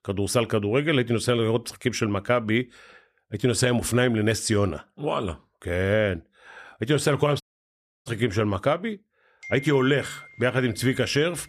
כדורסל, כדורגל, הייתי נוסע לראות משחקים של מכבי, הייתי נוסע עם אופניים לנס ציונה. וואלה. כן. הייתי נוסע לכל המשחקים של מכבי, הייתי הולך ביחד עם צביקה שרף,